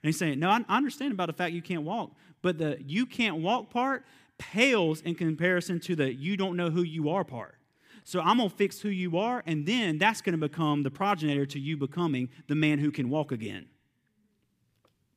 he's saying, No, I understand about the fact you can't walk, but the you can't walk part pales in comparison to the you don't know who you are part. So I'm going to fix who you are, and then that's going to become the progenitor to you becoming the man who can walk again.